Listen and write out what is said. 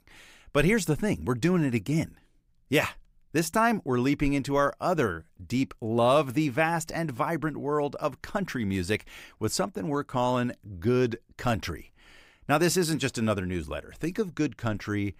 But here's the thing we're doing it again. Yeah, this time we're leaping into our other deep love, the vast and vibrant world of country music, with something we're calling Good Country. Now, this isn't just another newsletter. Think of Good Country